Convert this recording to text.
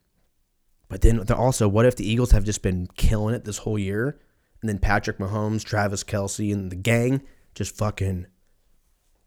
But then also, what if the Eagles have just been killing it this whole year? And then Patrick Mahomes, Travis Kelsey, and the gang just fucking